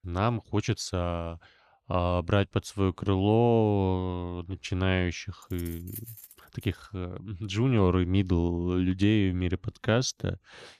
нам хочется брать под свое крыло начинающих и таких джуниор и мидл людей в мире подкаста